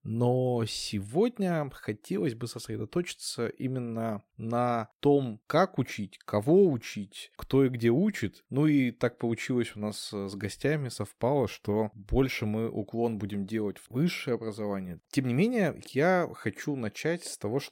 Но сегодня хотелось бы сосредоточиться именно на том, как учиться, кого учить, кто и где учит. Ну и так получилось у нас с гостями совпало, что больше мы уклон будем делать в высшее образование. Тем не менее, я хочу начать с того,